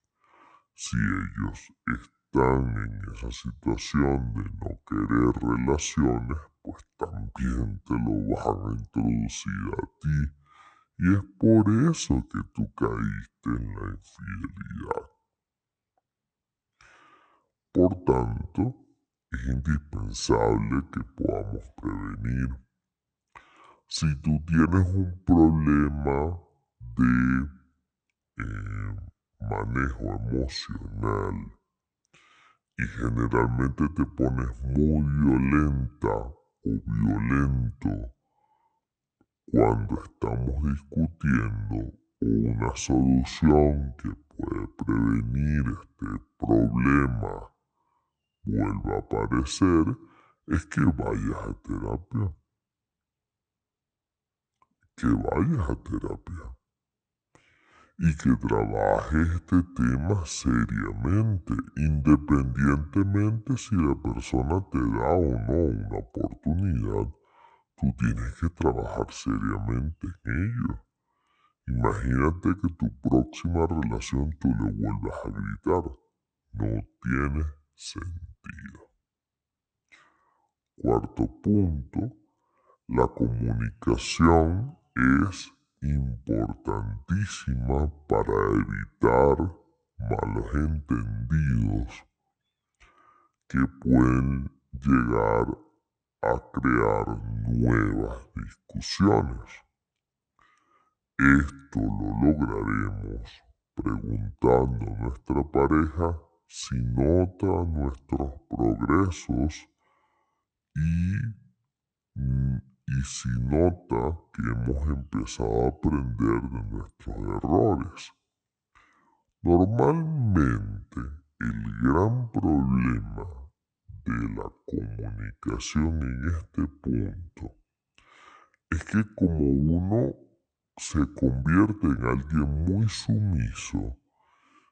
Si ellos están en esa situación de no querer relaciones, pues también te lo van a introducir a ti. Y es por eso que tú caíste en la infidelidad. Por tanto, es indispensable que podamos prevenir. Si tú tienes un problema de eh, manejo emocional, y generalmente te pones muy violenta o violento cuando estamos discutiendo o una solución que puede prevenir este problema vuelva a aparecer, es que vayas a terapia. Que vayas a terapia. Y que trabajes este tema seriamente. Independientemente si la persona te da o no una oportunidad, tú tienes que trabajar seriamente en ello. Imagínate que tu próxima relación tú le vuelvas a gritar. No tiene sentido. Cuarto punto, la comunicación es importantísima para evitar malos entendidos que pueden llegar a crear nuevas discusiones. Esto lo lograremos preguntando a nuestra pareja si nota nuestros progresos y, y si nota que hemos empezado a aprender de nuestros errores. Normalmente, el gran problema de la comunicación en este punto es que como uno se convierte en alguien muy sumiso,